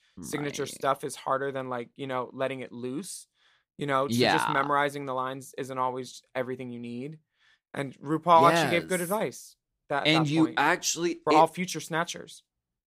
signature right. stuff is harder than like you know letting it loose, you know to yeah. just memorizing the lines isn't always everything you need, and Rupaul yes. actually gave good advice that and that you point, actually for it, all future snatchers